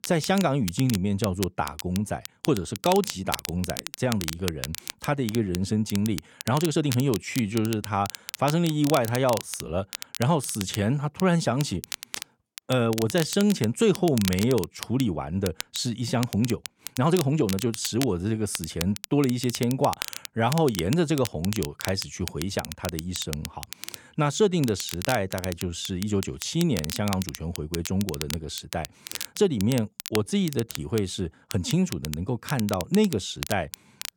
在香港语境里面叫做打工仔或者是高级打工仔这样的一个人，他的一个人生经历。然后这个设定很有趣，就是他发生了意外，他要死了，然后死前他突然想起，呃，我在生前最后没有处理完的是一箱红酒。然后这个红酒呢，就使我的这个死前多了一些牵挂。然后沿着这个红酒开始去回想他的一生。好，那设定的时代大概就是一九九七年香港主权回归中国的那个时代。这里面我自己的体会是很清楚的，能够看到那个时代。